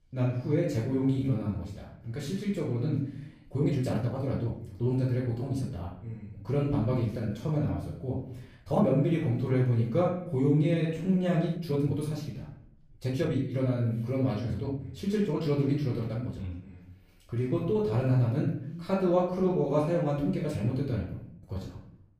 후에 재고용이 일어난 것이다. 그러니까 실질적으로는 고용이 줄지 않았다고 하더라도 노동자들의 고통은 있었다. 그런 반박이 일단 처음에 나왔었고 더 면밀히 검토를 해보니까 고용의 총량이 줄어든 것도 사실이다. 재취업이 일어나는 그런 와중에서도 실질적으로 줄어들긴 줄어들었다는 거죠. 그리고 또 다른 하나는 카드와 크루거가 사용한 통계가 잘못됐다는 거 거죠.